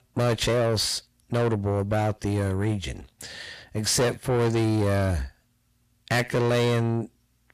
much else notable about the uh, region, except for the uh, Akalayan